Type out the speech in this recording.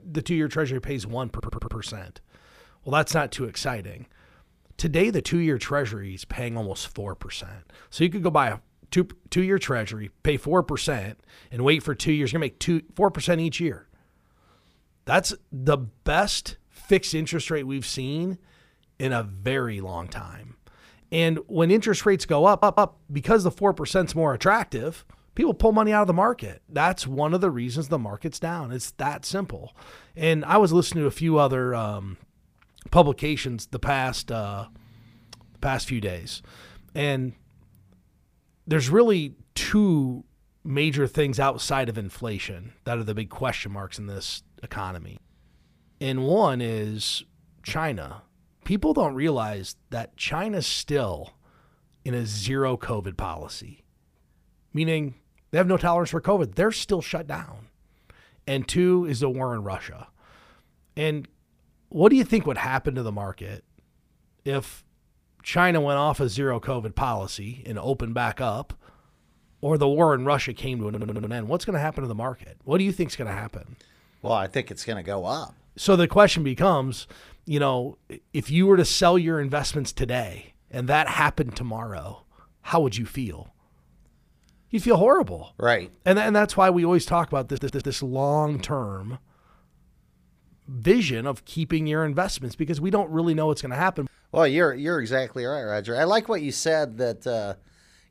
the 2 year treasury pays 1%. Well that's not too exciting. Today the 2-year treasury is paying almost 4%. So you could go buy a 2-year two, treasury, pay 4%, and wait for 2 years you're going to make 2 4% each year. That's the best fixed interest rate we've seen in a very long time. And when interest rates go up because the 4%s more attractive, people pull money out of the market. That's one of the reasons the market's down. It's that simple. And I was listening to a few other um, publications the past uh Past few days. And there's really two major things outside of inflation that are the big question marks in this economy. And one is China. People don't realize that China's still in a zero COVID policy, meaning they have no tolerance for COVID. They're still shut down. And two is the war in Russia. And what do you think would happen to the market if? China went off a zero COVID policy and opened back up, or the war in Russia came to an end. What's going to happen to the market? What do you think is going to happen? Well, I think it's going to go up. So the question becomes, you know, if you were to sell your investments today and that happened tomorrow, how would you feel? You'd feel horrible, right? And and that's why we always talk about this long term vision of keeping your investments because we don't really know what's going to happen. Well, you're, you're exactly right, Roger. I like what you said that, uh,